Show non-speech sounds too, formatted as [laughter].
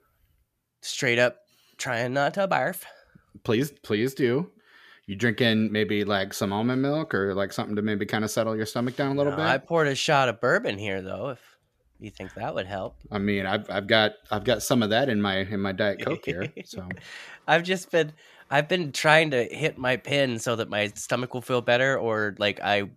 straight up trying not to barf please please do you drinking maybe like some almond milk or like something to maybe kind of settle your stomach down a little no, bit i poured a shot of bourbon here though if you think that would help? I mean, I've, I've got I've got some of that in my in my diet coke here. So [laughs] I've just been I've been trying to hit my pin so that my stomach will feel better or like I